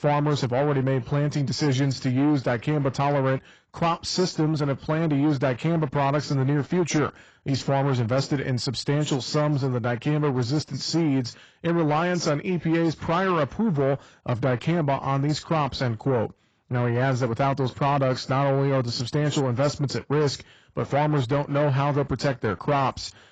farmers have already made planting decisions to use dicamba tolerant crop systems and have planned to use dicamba products in the near future these farmers invested in substantial sums in the dicamba resistant seeds in reliance on EPA's prior approval of dicamba on these crops end quote now he adds that without those products not only are the substantial investments at risk but farmers don't know how they'll protect their crops